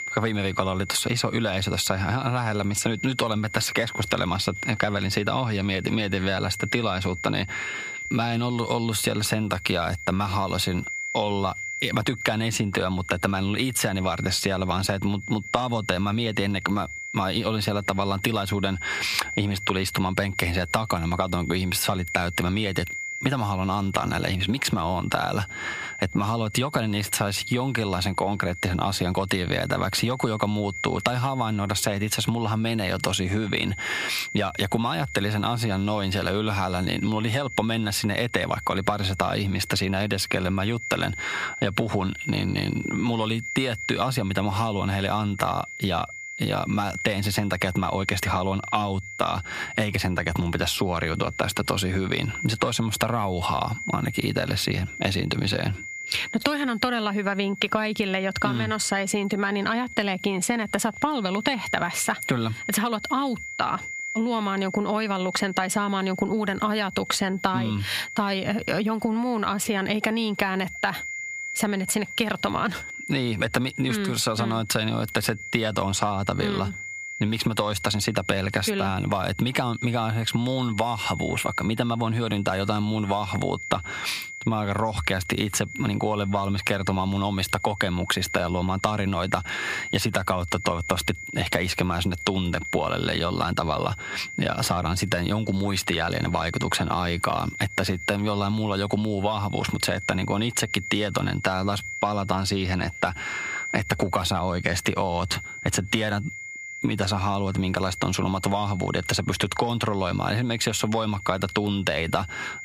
vaikka viime viikolla oli tuossa iso yleisö tässä ihan lähellä, missä nyt, nyt olemme tässä keskustelemassa ja kävelin siitä ohi ja mietin, mietin, vielä sitä tilaisuutta, niin mä en ollut, ollut siellä sen takia, että mä halusin olla, mä tykkään esiintyä, mutta että mä en ollut itseäni varten siellä, vaan se, että mut, mut, tavoite, mä mietin ennen kuin mä, mä, olin siellä tavallaan tilaisuuden, ihmiset tuli istumaan penkkeihin siellä takana, mä katson kun ihmiset salit täytti, mä mietin, että mitä mä haluan antaa näille ihmisille, miksi mä oon täällä. Että mä haluan, että jokainen niistä saisi jonkinlaisen konkreettisen asian kotiin vietäväksi. Joku, joka muuttuu. Tai havainnoida se, että itse asiassa mullahan menee jo tosi hyvin. Ja, ja kun mä ajattelin sen asian noin siellä ylhäällä, niin mulla oli helppo mennä sinne eteen, vaikka oli parisataa ihmistä siinä edes, kelle mä juttelen ja puhun. Niin, niin mulla oli tietty asia, mitä mä haluan heille antaa. Ja, ja mä teen se sen takia, että mä oikeasti haluan auttaa. Eikä sen takia, että mun pitäisi suoriutua tästä tosi hyvin. Se toi semmoista rauhaa ainakin itselle siihen esiintymiseen. No toihan on todella hyvä vinkki kaikille, jotka on mm. menossa esiintymään, niin ajatteleekin sen, että sä oot palvelutehtävässä. Kyllä. Että sä haluat auttaa luomaan jonkun oivalluksen tai saamaan jonkun uuden ajatuksen tai, mm. tai jonkun muun asian, eikä niinkään, että sä menet sinne kertomaan. Niin, että mi- just mm. kun sä sanoit, sen, että se tieto on saatavilla, mm. niin miksi mä toistaisin sitä pelkästään? Vai että mikä on, mikä on esimerkiksi mun vahvuus, vaikka miten mä voin hyödyntää jotain mun vahvuutta? mä aika rohkeasti itse niin kuin olen valmis kertomaan mun omista kokemuksista ja luomaan tarinoita. Ja sitä kautta toivottavasti ehkä iskemään sinne tuntepuolelle jollain tavalla. Ja saadaan sitten jonkun muistijäljen vaikutuksen aikaa. Että sitten jollain muulla joku muu vahvuus. Mutta se, että niin on itsekin tietoinen, tää taas palataan siihen, että, että kuka sä oikeasti oot. Että sä tiedät, mitä sä haluat, minkälaiset on sun omat vahvuudet, että sä pystyt kontrolloimaan. Esimerkiksi jos on voimakkaita tunteita,